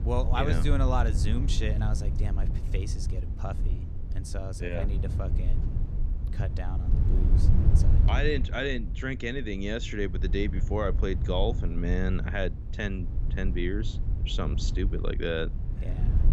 Well, I yeah. was doing a lot of Zoom shit, and I was like, damn, my face is getting puffy, and so I was like, yeah. I need to fucking cut down on the booze. And so I, didn't. I. didn't. I didn't drink anything yesterday, but the day before, I played golf, and man, I had 10, 10 beers or something stupid like that. Yeah,